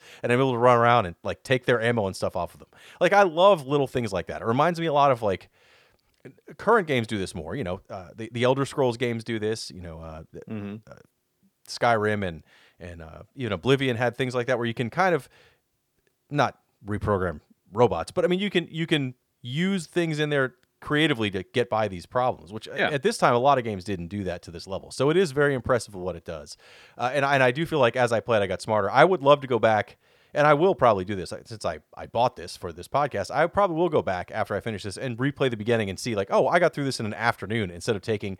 and I'm able to run around and like take their ammo and stuff off of them. Like I love little things like that. It reminds me a lot of like Current games do this more. You know, uh, the the Elder Scrolls games do this. You know, uh, mm-hmm. uh, Skyrim and and uh, even Oblivion had things like that where you can kind of not reprogram robots, but I mean, you can you can use things in there creatively to get by these problems. Which yeah. at this time, a lot of games didn't do that to this level. So it is very impressive of what it does. Uh, and and I do feel like as I played, I got smarter. I would love to go back and i will probably do this since I, I bought this for this podcast i probably will go back after i finish this and replay the beginning and see like oh i got through this in an afternoon instead of taking